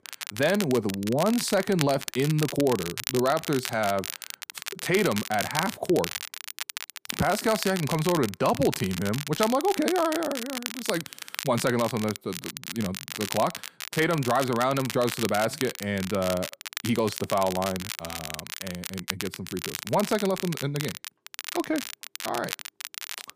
Then, with one second left in the quarter, the Raptors have Tatum at half court. Pascal Siakam comes over to double team him, which I'm like, okay, all right, all right, all right. Just like one second left on the, the, the, you know, the clock. Tatum drives around him, drives to the basket, and uh, he goes to the foul line um, and, and, and gets some free throws. One second left in the game. Okay, all right.